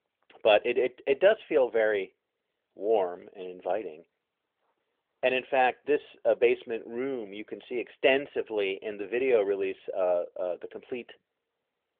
But it, it, it does feel very warm and inviting. And in fact, this uh, basement room you can see extensively in the video release, uh, uh, The Complete